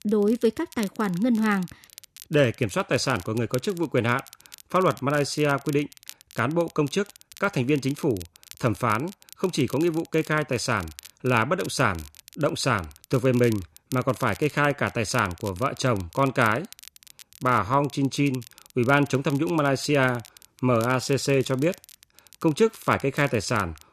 đối với các tài khoản ngân hàng. Để kiểm soát tài sản của người có chức vụ quyền hạn, pháp luật Malaysia quy định cán bộ công chức, các thành viên chính phủ, thẩm phán không chỉ có nghĩa vụ kê khai tài sản là bất động sản động sản thuộc về mình mà còn phải kê khai cả tài sản của vợ chồng, con cái. Bà Hong Chin Chin, Ủy ban chống tham nhũng Malaysia, MACC cho biết, công chức phải kê khai tài sản